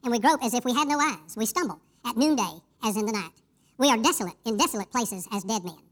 and we grope as if we had no eyes. We stumble at noonday as in the night. We are desolate in desolate places as dead men.